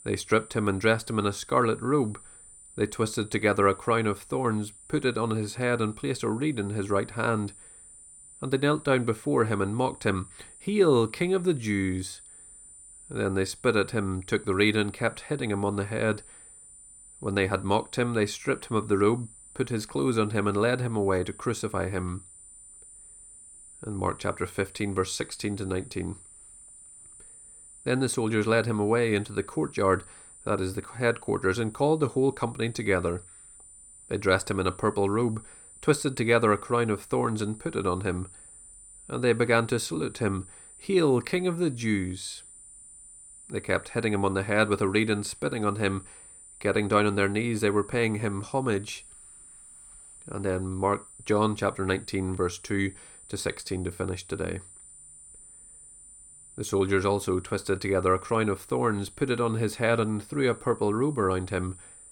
They stripped him and dressed him in a scarlet robe. They twisted together a crown of thorns, put it on his head, and placed a reed in his right hand and they knelt down before him and mocked him heal king of the jews then they spit at him took the reed and kept hitting him on the head when they had mocked him they stripped him of the robe put his clothes on him and led him away to crucify him. and mark chapter fifteen verse sixteen to nineteen then the soldiers led him away into the courtyard that is the headquarters and called the whole company together they dressed him in a purple robe twisted together a crown of thorns and put it on him and they began to salute him heal king of the jews they kept hitting him on the head with a reed and spitting on him getting down on their knees they were paying him homage. and then mark john chapter nineteen verse two to sixteen to finish today the soldiers also twisted together a crown of thorns put it on his head and threw a purple robe around him